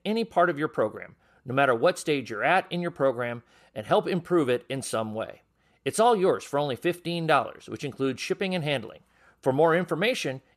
any part of your program no matter what stage you're at in your program and help improve it in some way it's all yours for only fifteen dollars which includes shipping and handling for more information